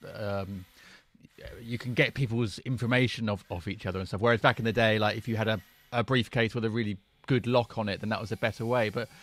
you can get people's information of off each other and stuff whereas back in the day like if you had a, a briefcase with a really good lock on it then that was a better way but